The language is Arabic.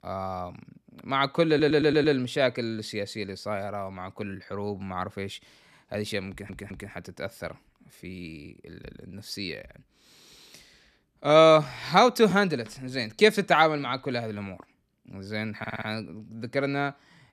مع كل المشاكل السياسية اللي صايرة ومع كل الحروب وما أعرف إيش هذه الشيء ممكن حتى تأثر في النفسية يعني uh, how to handle it. زين كيف تتعامل مع كل هذه الأمور؟ زين حد... ذكرنا